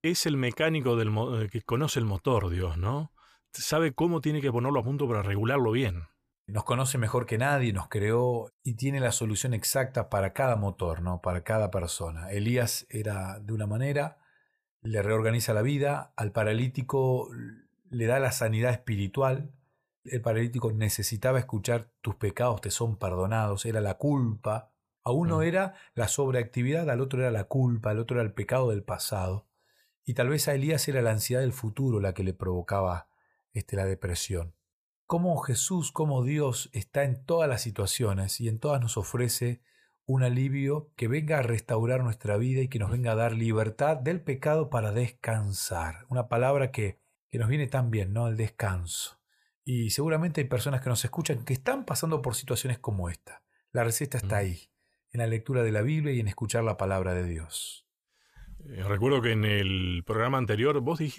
es el mecánico del mo- que conoce el motor Dios, ¿no? Sabe cómo tiene que ponerlo a punto para regularlo bien. Nos conoce mejor que nadie, nos creó y tiene la solución exacta para cada motor, ¿no? Para cada persona. Elías era de una manera le reorganiza la vida, al paralítico le da la sanidad espiritual, el paralítico necesitaba escuchar tus pecados te son perdonados, era la culpa, a uno mm. era la sobreactividad, al otro era la culpa, al otro era el pecado del pasado, y tal vez a Elías era la ansiedad del futuro la que le provocaba este, la depresión. Cómo Jesús como Dios está en todas las situaciones y en todas nos ofrece un alivio que venga a restaurar nuestra vida y que nos venga a dar libertad del pecado para descansar. Una palabra que, que nos viene tan bien, ¿no? El descanso. Y seguramente hay personas que nos escuchan que están pasando por situaciones como esta. La receta uh-huh. está ahí, en la lectura de la Biblia y en escuchar la palabra de Dios. Recuerdo que en el programa anterior vos